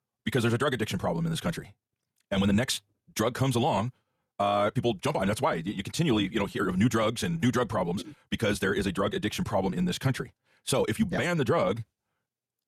Because there's a drug addiction problem in this country, and when the next drug comes along. Uh, people jump on. And that's why you, you continually, you know, hear of new drugs and new drug problems because there is a drug addiction problem in this country. So if you ban yeah. the drug,